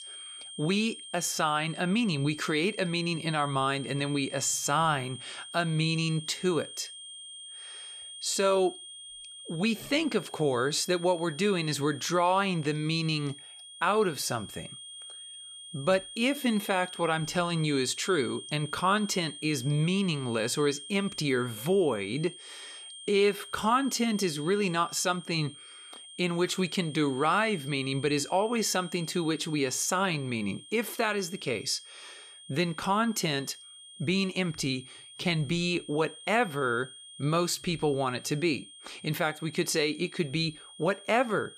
we assign a meaning. We create a meaning in our mind and then we assign a meaning to it. So we think, of course, that what we're doing is we're drawing the meaning out of something. But if, in fact, what I'm telling you is true and content is meaningless or is empty or void, if content is really not something in which we can derive meaning, but is always something to which we assign meaning. If that is the case, then content being empty can be whatever most people want it to be. In fact, we could say it could be whatever